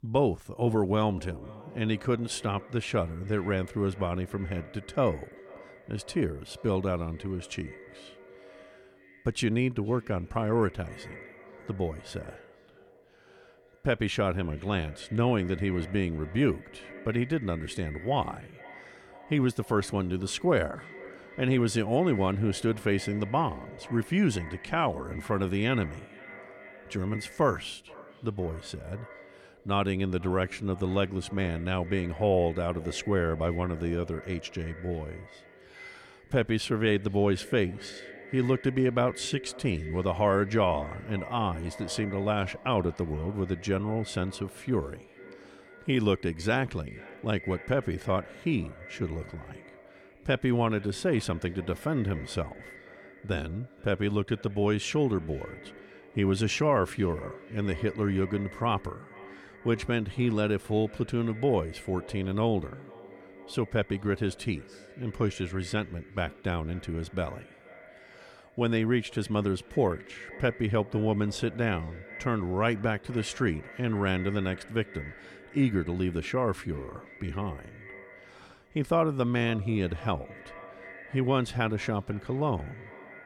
Both overwhelmed him, and he couldn't stop the shudder that ran through his body from head to toe as tears spilled out onto his cheeks but you need to work on prioritizing the boy said. peppy shot him a glance knowing that he was being rebuked but he didn't understand why he was the first one to the square and he was the only one who stood facing the bombs refusing to cower in front of the enemy germans first the boy said nodding in the direction of the legless man now being hauled out of the square by one of the other h j boys. Peppy surveyed the boy's face. He looked to be about 16, with a hard jaw and eyes that seemed to lash out at the world with a general sense of fury. He looked exactly like what Pepe thought he should look like. Peppy wanted to say something to defend himself. Then, Peppy looked at the boy's shoulder boards. He was a scharführer in the Hitlerjugend proper, which meant he led a full platoon of boys, 14 and older. So Peppy grit his teeth and pushed his resentment back down into his belly. When they reached his mother's porch, Peppy helped the woman sit down, turned right back to the street and ran to the next victim, eager to leave the Scharfuhrer behind. He thought of the man he had helped. He once had a shop in Cologne.